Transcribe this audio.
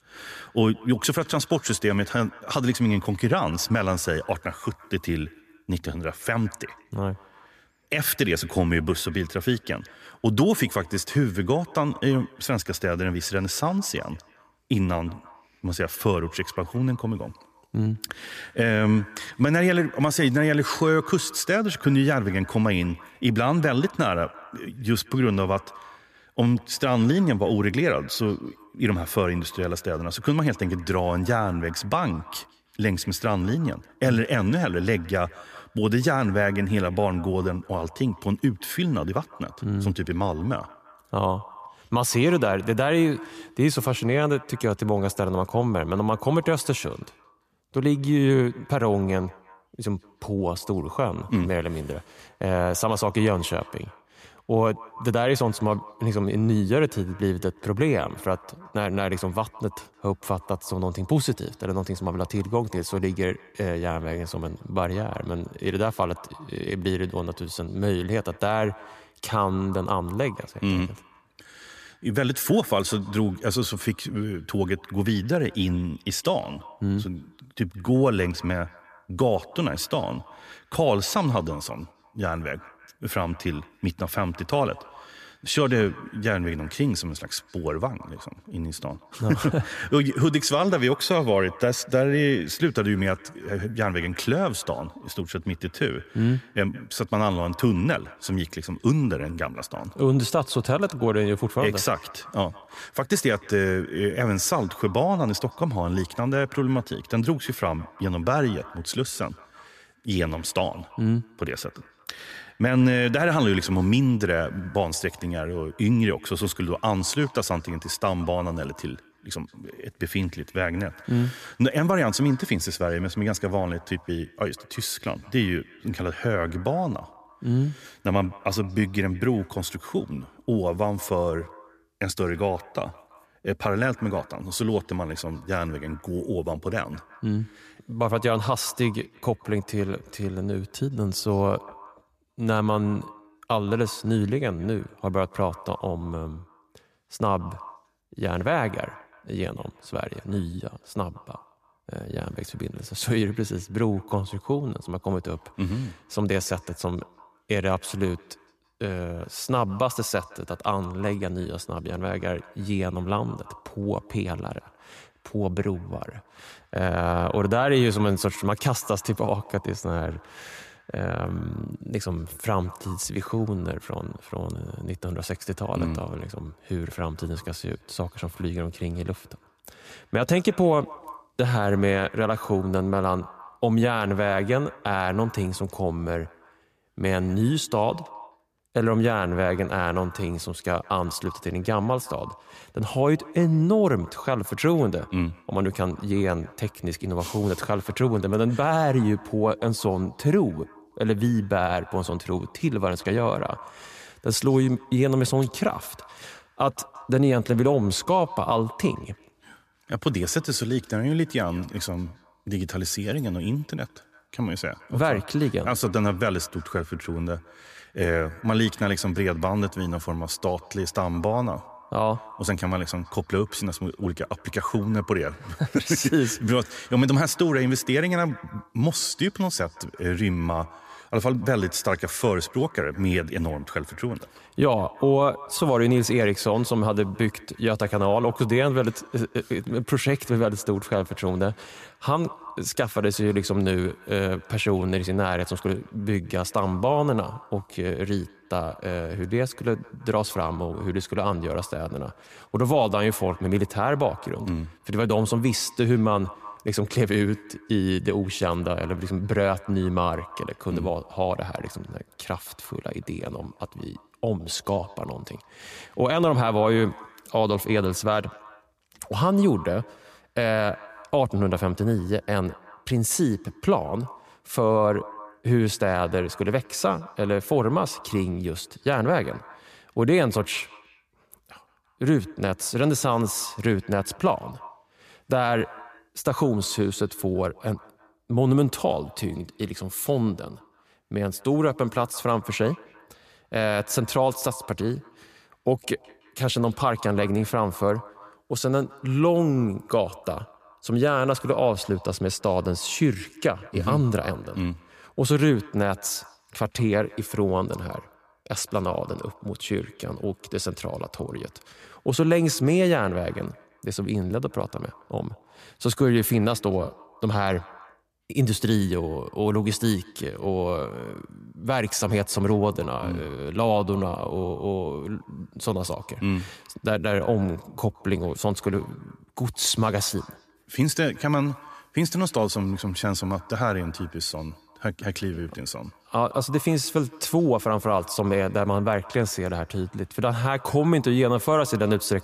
Och Också för att transportsystemet hade liksom ingen konkurrens mellan sig 1870 till 1950. Nej. Efter det så kommer buss och biltrafiken. Och då fick faktiskt huvudgatan i svenska städer en viss renässans igen. Innan man ska säga, förortsexpansionen kom igång. Mm. Men när det, gäller, om man säger, när det gäller sjö och kuststäder så kunde ju järnvägen komma in, ibland väldigt nära, just på grund av att om strandlinjen var oreglerad så i de här förindustriella städerna så kunde man helt enkelt dra en järnvägsbank längs med strandlinjen. Eller ännu hellre lägga både järnvägen, hela barngården och allting på en utfyllnad i vattnet, mm. som typ i Malmö. Ja, man ser det där. Det, där är, ju, det är så fascinerande tycker jag, att det är många ställen när man kommer. Men om man kommer till Östersund, då ligger ju perrongen liksom på Storsjön, mm. mer eller mindre. Eh, samma sak i Jönköping. Och Det där är sånt som har liksom i nyare tid blivit ett problem. För att när, när liksom vattnet har uppfattats som något positivt, eller något som man vill ha tillgång till, så ligger eh, järnvägen som en barriär. Men i det där fallet blir det då naturligtvis en möjlighet, att där kan den anläggas. I väldigt få fall så, drog, alltså så fick tåget gå vidare in i stan. Mm. Så typ gå längs med gatorna i stan. Karlshamn hade en sån järnväg fram till mitten av 50-talet körde järnvägen omkring som en slags spårvagn liksom, in i stan. Ja. Hudiksvall där vi också har varit, där, där slutade ju med att järnvägen klöv stan i stort sett mitt i Tu. Mm. Så att man anlade en tunnel som gick liksom under den gamla stan. Under Stadshotellet går den ju fortfarande. Exakt. Ja. Faktiskt är att eh, även Saltsjöbanan i Stockholm har en liknande problematik. Den drogs ju fram genom berget mot Slussen, genom stan mm. på det sättet. Men det här handlar ju liksom om mindre bansträckningar och yngre också som skulle då anslutas antingen till stambanan eller till liksom ett befintligt vägnät. Mm. En variant som inte finns i Sverige men som är ganska vanlig typ i, just i Tyskland, det är ju en så högbana. När mm. man alltså bygger en brokonstruktion ovanför en större gata parallellt med gatan. och Så låter man liksom järnvägen gå ovanpå den. Mm. Bara för att göra en hastig koppling till, till nutiden så när man alldeles nyligen nu har börjat prata om järnvägar genom Sverige, nya snabba järnvägsförbindelser, så är det precis brokonstruktionen som har kommit upp mm-hmm. som det sättet som är det absolut snabbaste sättet att anlägga nya snabbjärnvägar genom landet, på pelare, på broar. Och Det där är ju som en sorts, man kastas tillbaka till såna här Um, liksom framtidsvisioner från, från 1960-talet mm. av liksom hur framtiden ska se ut. Saker som flyger omkring i luften. Men jag tänker på det här med relationen mellan om järnvägen är någonting som kommer med en ny stad eller om järnvägen är någonting som ska ansluta till en gammal stad. Den har ju ett enormt självförtroende, mm. om man nu kan ge en teknisk innovation ett självförtroende, men den bär ju på en sån tro eller vi bär på en sån tro till vad den ska göra. Den slår ju igenom med sån kraft att den egentligen vill omskapa allting. Ja, på det sättet så liknar den ju lite grann liksom, digitaliseringen och internet. kan man ju säga. Verkligen! Alltså, alltså, den har väldigt stort självförtroende. Eh, man liknar liksom bredbandet vid någon form av statlig stambana. Ja. Och sen kan man liksom koppla upp sina små olika applikationer på det. ja, men De här stora investeringarna måste ju på något sätt rymma, i alla fall väldigt starka förespråkare med enormt självförtroende. Ja, och så var det ju Nils Eriksson som hade byggt Göta kanal, och det är en väldigt, ett projekt med väldigt stort självförtroende. Han skaffade sig liksom personer i sin närhet som skulle bygga stambanorna och rita hur det skulle dras fram och hur det skulle angöra städerna. Och Då valde han ju folk med militär bakgrund. Mm. För Det var de som visste hur man liksom klev ut i det okända eller liksom bröt ny mark eller kunde mm. ha det här, liksom den här kraftfulla idén om att vi omskapar någonting. Och en av de här var ju Adolf Edelsvärd. Och han gjorde eh, 1859 en principplan för hur städer skulle växa eller formas kring just järnvägen. Och Det är en sorts rutnets, renässans-rutnätsplan där stationshuset får en monumental tyngd i liksom fonden med en stor öppen plats framför sig, ett centralt stadsparti och kanske någon parkanläggning framför. Och sen en lång gata som gärna skulle avslutas med stadens kyrka mm. i andra änden. Mm. Och så rutnäts kvarter ifrån den här esplanaden upp mot kyrkan och det centrala torget. Och så längs med järnvägen, det som vi inledde att prata med, om, så skulle det finnas då de här då industri och, och logistik och verksamhetsområdena, mm. ladorna och, och sådana saker. Mm. Där, där Omkoppling och sånt skulle, godsmagasin. Finns det, kan man, finns det någon stad som liksom känns som att det här är en typisk sån här, här kliver ut i en sådan. Ja, alltså Det finns väl två framförallt som är där man verkligen ser det här tydligt. För det här kommer inte att genomföras i den